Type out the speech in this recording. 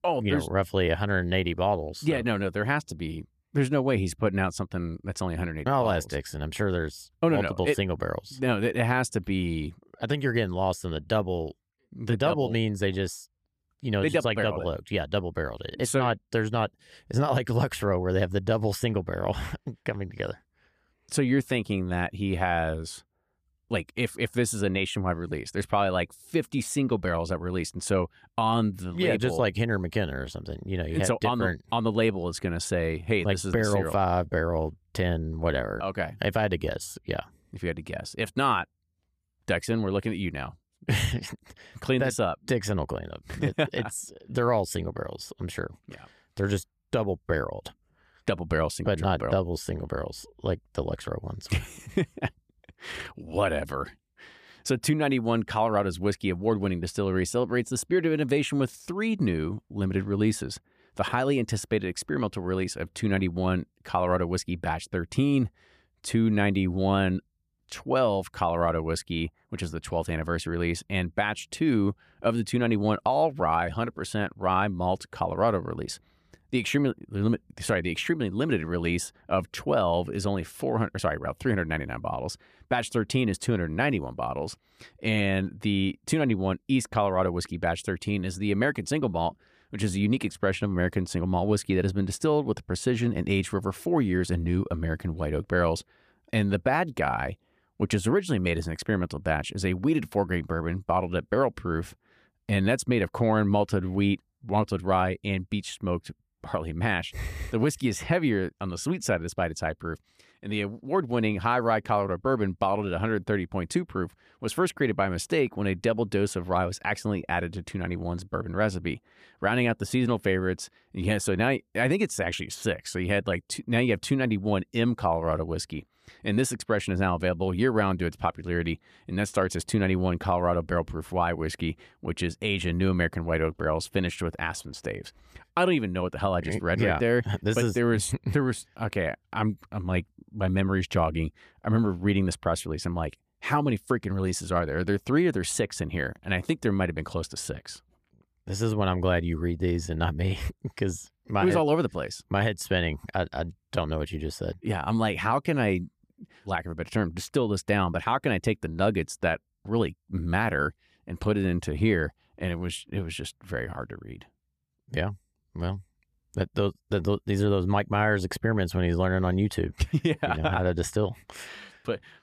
oh, you there's... know, roughly 180 bottles. So. Yeah, no, no, there has to be there's no way he's putting out something that's only 180 no, ask and i'm sure there's oh, no, multiple no. It, single barrels no it has to be i think you're getting lost in the double the, the double, double means they just you know it's just like double oaked yeah double-barreled it. it's so, not there's not it's not like lux where they have the double single barrel coming together so you're thinking that he has like if, if this is a nationwide release, there's probably like 50 single barrels that were released, and so on the label, yeah, just like Henry McKenna or something, you know. You and have so on the on the label, it's going to say, "Hey, like this is barrel the five, barrel ten, whatever." Okay. If I had to guess, yeah. If you had to guess, if not, Dexon, we're looking at you now. clean that, this up, Dixon will clean up. It, it's they're all single barrels, I'm sure. Yeah, they're just double barreled. double barrel single, but double not barrel. double single barrels like the Luxor ones. Whatever. So, 291 Colorado's Whiskey Award winning distillery celebrates the spirit of innovation with three new limited releases the highly anticipated experimental release of 291 Colorado Whiskey Batch 13, 291 12 Colorado Whiskey, which is the 12th anniversary release, and batch two of the 291 All Rye 100% Rye Malt Colorado release. The extremely, limit, sorry, the extremely limited release of 12 is only 400, sorry, around 399 bottles. Batch 13 is 291 bottles. And the 291 East Colorado Whiskey Batch 13 is the American Single Malt, which is a unique expression of American single malt whiskey that has been distilled with the precision and age for over four years in new American white oak barrels. And the bad guy, which is originally made as an experimental batch, is a weeded four grain bourbon bottled at barrel proof. And that's made of corn, malted wheat, malted rye, and beech smoked. Barley mash, the whiskey is heavier on the sweet side despite its high proof, and the award-winning High Rye Colorado Bourbon, bottled at 130.2 proof, was first created by mistake when a double dose of rye was accidentally added to 291's bourbon recipe. Rounding out the seasonal favorites, yeah. So now I think it's actually six. So you had like two, now you have 291 M Colorado whiskey. And this expression is now available year round to its popularity. And that starts as two ninety one Colorado barrel proof Y whiskey, which is Asian new American white oak barrels, finished with Aspen staves. I don't even know what the hell I just read yeah. right there. this but is... there was there was okay, I'm I'm like my memory's jogging. I remember reading this press release, I'm like, how many freaking releases are there? Are there three or there's six in here? And I think there might have been close to six. This is when I'm glad you read these and not me. because It was head, all over the place. My head's spinning. I, I don't know what you just said. Yeah. I'm like, how can I Lack of a better term, distill this down. But how can I take the nuggets that really matter and put it into here? And it was it was just very hard to read. Yeah. Well, that, those, that those, these are those Mike Myers experiments when he's learning on YouTube yeah. you know, how to distill. put,